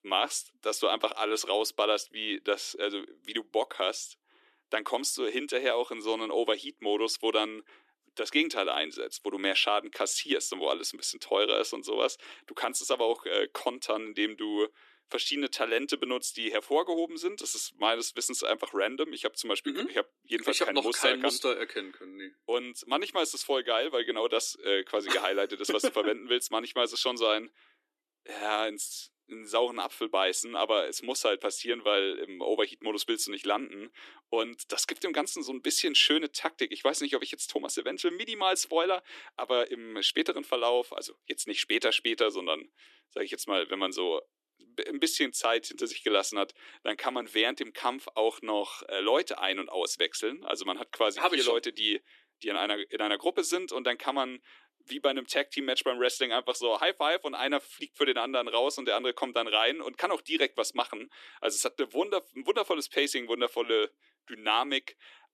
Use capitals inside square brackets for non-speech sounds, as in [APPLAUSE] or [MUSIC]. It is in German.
machst, dass du einfach alles rausballerst, wie, das, also wie du Bock hast, dann kommst du hinterher auch in so einen Overheat-Modus, wo dann das Gegenteil einsetzt, wo du mehr Schaden kassierst und wo alles ein bisschen teurer ist und sowas. Du kannst es aber auch äh, kontern, indem du verschiedene Talente benutzt, die hervorgehoben sind. Das ist meines Wissens einfach random. Ich habe zum Beispiel mhm. ich hab jedenfalls ich hab kein, noch Muster, kein Muster erkennen können. Nee. Und manchmal ist es voll geil, weil genau das äh, quasi gehighlightet ist, was du [LAUGHS] verwenden willst. Manchmal ist es schon so ein ja ins einen sauren Apfel beißen, aber es muss halt passieren, weil im Overheat-Modus willst du nicht landen. Und das gibt dem Ganzen so ein bisschen schöne Taktik. Ich weiß nicht, ob ich jetzt Thomas eventuell minimal spoiler, aber im späteren Verlauf, also jetzt nicht später, später, sondern, sage ich jetzt mal, wenn man so ein bisschen Zeit hinter sich gelassen hat, dann kann man während dem Kampf auch noch Leute ein- und auswechseln. Also man hat quasi Hab vier Leute, die, die in, einer, in einer Gruppe sind und dann kann man. Wie bei einem Tag-Team-Match beim Wrestling, einfach so High-Five und einer fliegt für den anderen raus und der andere kommt dann rein und kann auch direkt was machen. Also es hat ein, wunderv- ein wundervolles Pacing, wundervolle Dynamik,